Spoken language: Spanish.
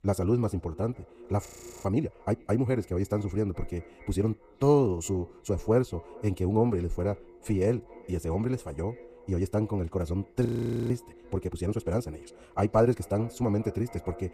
la salud es más importante, la familia, hay hay mujeres que hoy están sufriendo porque pusieron todo su, su esfuerzo en que un hombre les fuera fiel y ese hombre les falló y hoy están con el corazón triste porque pusieron su esperanza en ellos. Hay padres que están sumamente tristes porque